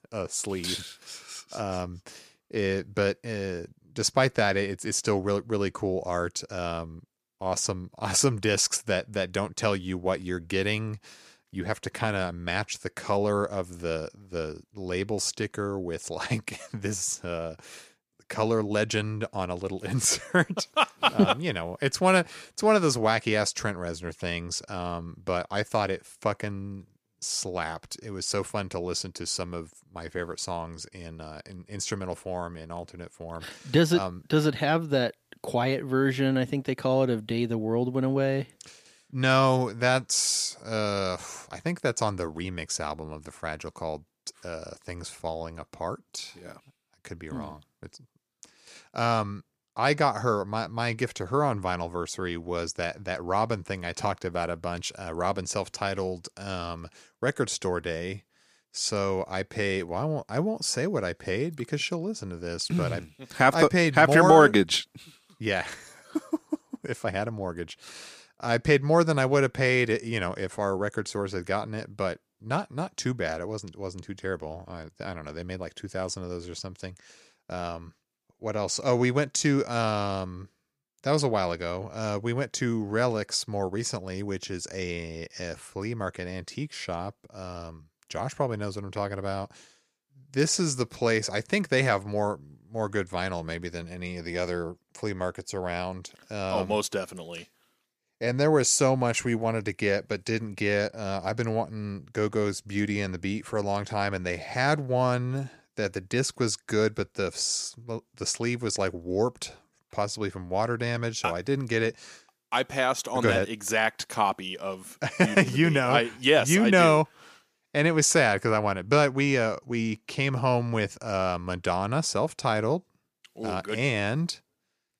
uh, sleeve. um, it, but uh, despite that, it's it's still really, really cool art. Um, awesome awesome discs that that don't tell you what you're getting. You have to kind of match the color of the, the label sticker with like this uh, color legend on a little insert. um, you know, it's one of it's one of those wacky ass Trent Reznor things. Um, but I thought it fucking slapped. It was so fun to listen to some of my favorite songs in uh, in instrumental form, in alternate form. Does it um, does it have that quiet version? I think they call it of "Day the World Went Away." No, that's uh I think that's on the remix album of the Fragile called uh, "Things Falling Apart." Yeah, I could be mm-hmm. wrong. It's, um, I got her my, my gift to her on Vinylversary was that that Robin thing I talked about a bunch. Uh, Robin self titled um, "Record Store Day." So I pay well. I won't, I won't say what I paid because she'll listen to this. But I, half I the, paid half more, your mortgage. Yeah, if I had a mortgage. I paid more than I would have paid, you know, if our record stores had gotten it, but not not too bad. It wasn't wasn't too terrible. I, I don't know. They made like 2,000 of those or something. Um, what else? Oh, we went to um, that was a while ago. Uh, we went to Relics more recently, which is a, a flea market antique shop. Um, Josh probably knows what I'm talking about. This is the place. I think they have more more good vinyl, maybe, than any of the other flea markets around. Um, oh, most definitely and there was so much we wanted to get but didn't get uh, i've been wanting gogo's beauty and the beat for a long time and they had one that the disc was good but the the sleeve was like warped possibly from water damage so i, I didn't get it i passed on oh, that ahead. exact copy of you of the know beat. I, yes you I know do. and it was sad cuz i wanted but we uh we came home with uh madonna self-titled Ooh, uh, and